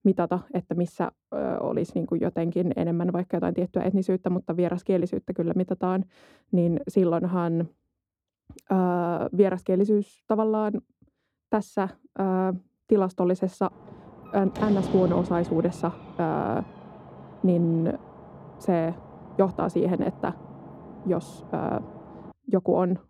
mitata, että missä olisi jotenkin enemmän vaikka jotain tiettyä etnisyyttä, mutta vieraskielisyyttä kyllä mitataan, niin silloinhan vieraskielisyys tavallaan tässä tilastollisessa NS-huono-osaisuudessa, niin se johtaa siihen, että jos joku on